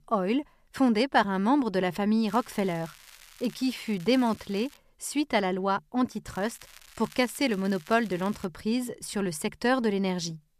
Oil fondée par un membre de la famille Rockefeller, et qui fut démantelée suite à la loi antitrust pour casser le monopole de l'entreprise sur le secteur de l'énergie.